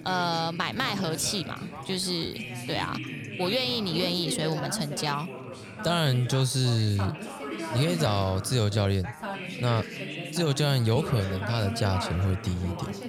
呃买卖和气嘛，就是对啊，我愿意，你愿意，所以我们成交。当然，就是你可以找自由教练，那自由教练有可能他的价钱会低一点